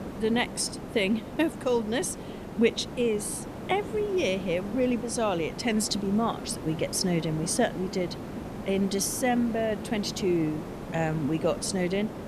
the next thing of coldness, which is. Every year here, really bizarrely, it tends to be March that we get snowed in. We certainly did in December 22, um, we got snowed in,